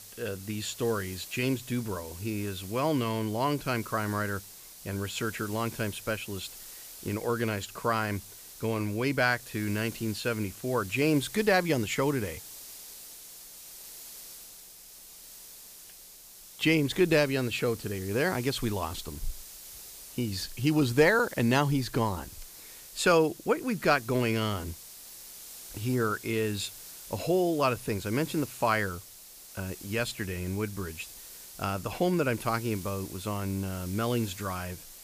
uh, these stories, James Dubrow? He is well known, longtime crime writer and researcher, longtime specialist in organized crime, going way back to 1974. James, good to have you on the show today. James, good to have you on the show today. Are you there? I guess we lost him. He's he was there, and now he's gone. So what we've got going on here is. A whole lot of things. I mentioned the fire uh, yesterday in Woodbridge. Uh, The home that I'm talking about was on uh, Mellings Drive,